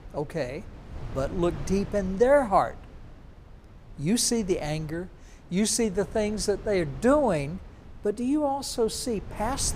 Okay, but look deep in their heart. You see the anger, you see the things that they're doing. But do you also see past